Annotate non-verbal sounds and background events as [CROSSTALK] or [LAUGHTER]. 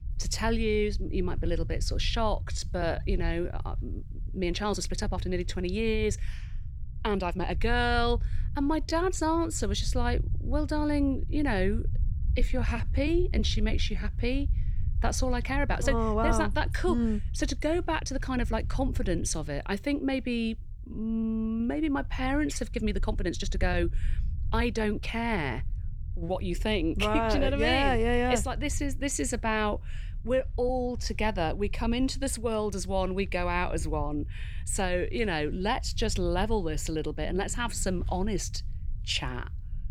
to tell you. You might be a little bit sort of shocked, but, you know, uh, me and Charles are split up after nearly 20 years and i've met a girl and my dad's answer was just like well darling you know if you're happy and she makes you happy that's all i care about so oh, wow. there's that that cool mm. so to go back to the kind of like confidence of it i think maybe maybe my parents have given me the confidence just to go i don't care what you think. Right. [LAUGHS] Do you know what yeah, I mean? Yeah, yeah, yeah. It's like this is this is about we're all together. We come into this world as one, we go out as one. So, you know, let's just level this a little bit and let's have some honest chat.